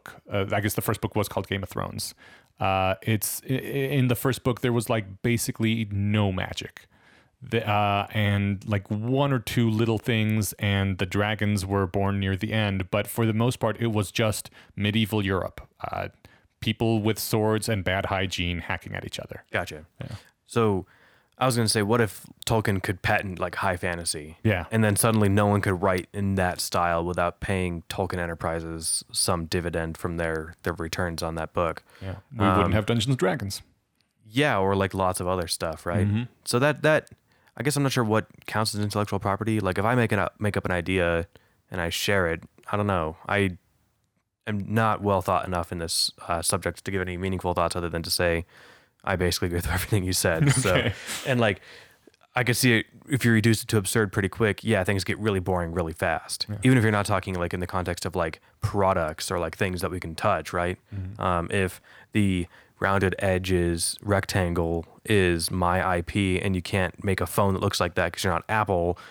Uh, I guess the first book was called Game of Thrones. Uh, it's in the first book there was like basically no magic, the, uh, and like one or two little things, and the dragons were born near the end. But for the most part, it was just medieval Europe, uh, people with swords and bad hygiene hacking at each other. Gotcha. Yeah. So. I was going to say, what if Tolkien could patent like high fantasy? Yeah, and then suddenly no one could write in that style without paying Tolkien Enterprises some dividend from their, their returns on that book. Yeah, we um, wouldn't have Dungeons & Dragons. Yeah, or like lots of other stuff, right? Mm-hmm. So that that I guess I'm not sure what counts as intellectual property. Like if I make it up, make up an idea and I share it, I don't know. I am not well thought enough in this uh, subject to give any meaningful thoughts other than to say. I basically agree with everything you said. So. okay. And like, I could see if you reduce it to absurd pretty quick. Yeah, things get really boring really fast. Yeah. Even if you're not talking like in the context of like products or like things that we can touch, right? Mm-hmm. Um, if the rounded edges rectangle is my IP and you can't make a phone that looks like that because you're not Apple,